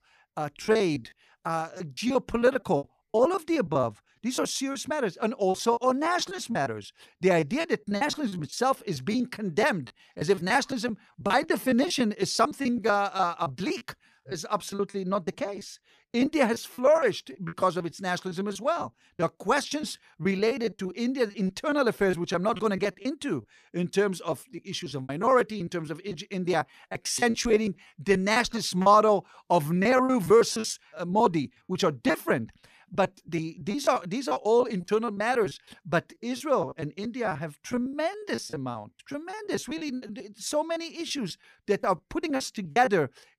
uh, trade uh, geopolitical all of the above these are serious matters and also on nationalist matters the idea that nationalism itself is being condemned as if nationalism by definition is something oblique uh, uh, is absolutely not the case. India has flourished because of its nationalism as well. There are questions related to India's internal affairs, which I'm not going to get into in terms of the issues of minority, in terms of India accentuating the nationalist model of Nehru versus Modi, which are different but the, these are these are all internal matters, but israel and india have tremendous amount, tremendous, really, so many issues that are putting us together